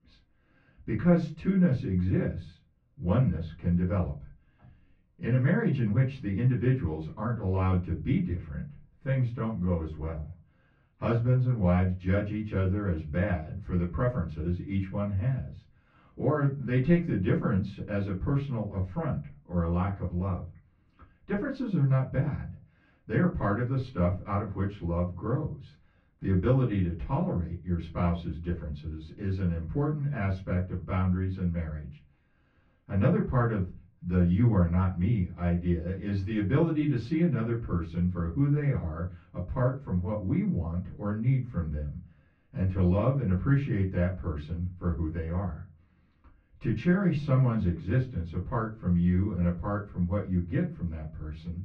because twoness exists oneness can develop in a marriage in which the individuals aren't allowed to be different things don't go as well husbands and wives judge each other as bad for the preferences each one has or they take the difference as a personal affront or a lack of love differences are not bad they are part of the stuff out of which love grows. The ability to tolerate your spouse's differences is an important aspect of boundaries in marriage. Another part of the you are not me idea is the ability to see another person for who they are apart from what we want or need from them, and to love and appreciate that person for who they are. To cherish someone's existence apart from you and apart from what you get from that person